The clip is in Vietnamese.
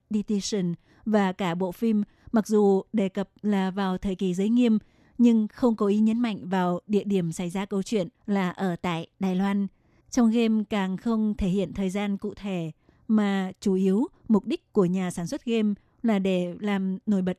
Detention và cả bộ phim mặc dù đề cập là vào thời kỳ giới nghiêm nhưng không cố ý nhấn mạnh vào địa điểm xảy ra câu chuyện là ở tại Đài Loan. Trong game càng không thể hiện thời gian cụ thể mà chủ yếu mục đích của nhà sản xuất game là để làm nổi bật